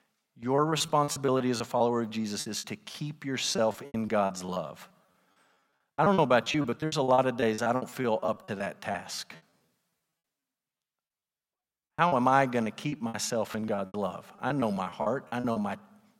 Your responsibility as a follower of Jesus is to keep yourself in God's love. I don't know about you, but there's a lot of days I don't feel up to that task. How am I going to keep myself in God's love? I know my heart, I know my.